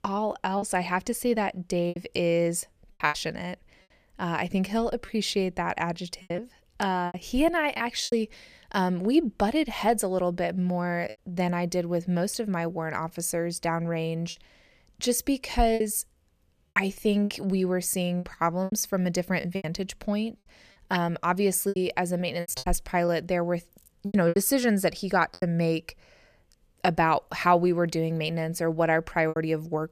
all else, I have to say that Dave is passionate. Uh, I think he'll appreciate that adjective. Uh, he and I actually um, we butted heads a little bit more than I did with most of my warrant officers downrange just because I think we were seeing problems from a different vantage point. Um, obviously as a maintenance test pilot there were you know decisions that he got to make about how we were doing maintenance or what our priority of